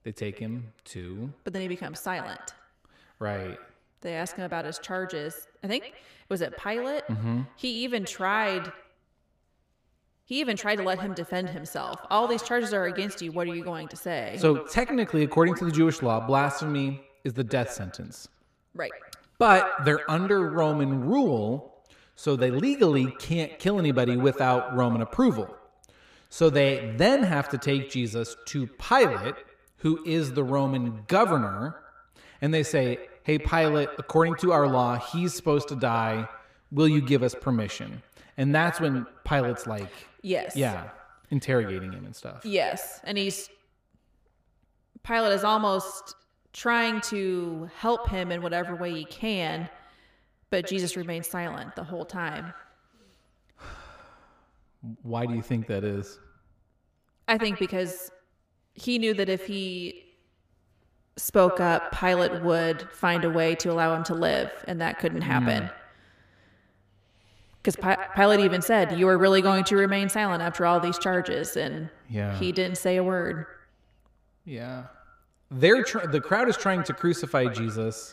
they take him to But then he becomes silent. Right. They ask him about his charges. I think it was it Pilot? Mm-hmm. He even tried he even tried to let him defend himself. All these charges are against you. What are you going to say? So, technically, according to the Jewish law, blasphemy is the death sentence. Right. But they're under Roman rule, so they legally can't kill anybody without Roman approval. So they then have to take Jesus to Pilate, who is the Roman governor, and they say, "Hey Pilate, according to our law, he's supposed to die." Will you give us permission? And that's when Pilate's like, yes, yeah, interrogating him and stuff. Yes. And he's, Pilate is almost trying to help him in whatever way he can, but Jesus remains silent the whole time. Why do you think that is? I think because he knew that if he spoke up, Pilate would find a way to allow him to live, and that couldn't happen. Mm. Because Pilate even said you are really going to remain silent after all these charges, and yeah. he didn't say a word. Yeah, they're tr- the crowd is trying to crucify Jesus,